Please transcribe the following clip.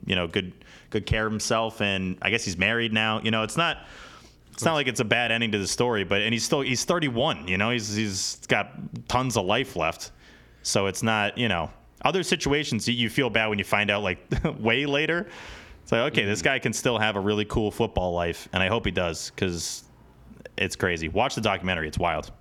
you know good good care of himself and I guess he's married now you know it's not it's not like it's a bad ending to the story, but and he's still he's 31, you know he's he's got tons of life left, so it's not you know other situations you feel bad when you find out like way later, it's like okay mm. this guy can still have a really cool football life and I hope he does because it's crazy. Watch the documentary, it's wild.